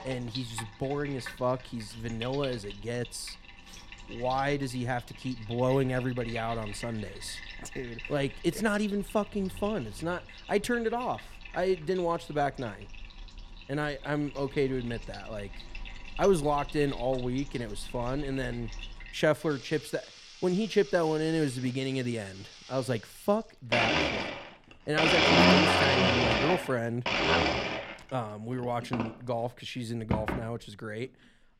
And he's just boring as fuck. He's vanilla as it gets. Why does he have to keep blowing everybody out on Sundays? dude like it's not even fucking fun it's not i turned it off i didn't watch the back 9 and i i'm okay to admit that like i was locked in all week and it was fun and then sheffler chips that when he chipped that one in it was the beginning of the end i was like fuck that shit and i was actually facetiming my girlfriend um we were watching golf cuz she's into golf now which is great